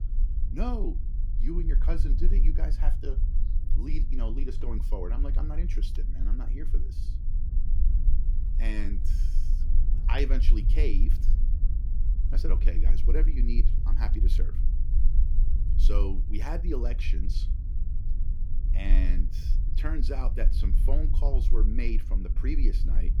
No, you and your cousin did it. You guys have to lead, you know, lead us going forward. I'm like, I'm not interested, man. I'm not here for this. And I eventually caved. I said, okay, guys, whatever you need, I'm happy to serve. So we had the elections. And it turns out that some phone calls were made from the previous night